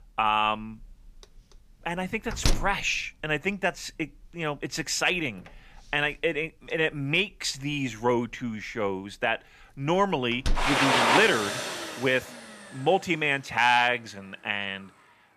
um and I think that's fresh, and I think that's it, you know it's exciting and i it it, and it makes these road two shows that normally would be littered with multi man tags and and